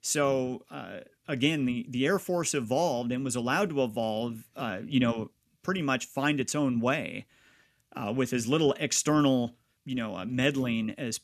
So, uh, again, the, the Air Force evolved and was allowed to evolve, uh, you know, pretty much find its own way uh, with as little external, you know, uh, meddling as